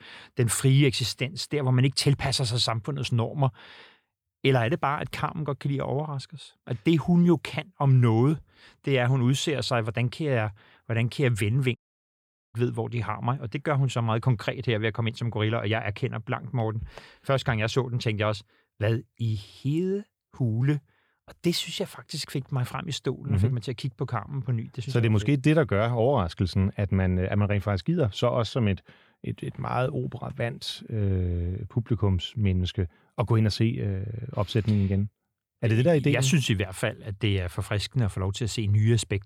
den frie eksistens, der hvor man ikke tilpasser sig samfundets normer, eller er det bare, at kampen godt kan lide at overraskes? at det hun jo kan om noget, det er, at hun udser sig, hvordan kan jeg, hvordan kan jeg vende vinklen, ikke ved, hvor de har mig? Og det gør hun så meget konkret her ved at komme ind som gorilla, og jeg erkender blankt, Morten. Første gang, jeg så den, tænkte jeg også, hvad i hede hule Og det, synes jeg, faktisk fik mig frem i stolen, mm. og fik mig til at kigge på kampen på ny. Det, synes så jeg, det er måske det. det, der gør overraskelsen, at man, at man rent faktisk gider, så også som et... Et, et meget operavant øh, publikumsmenneske at gå ind og se øh, opsætningen igen. Er det det, der er ideen? Jeg synes i hvert fald, at det er forfriskende at få lov til at se nye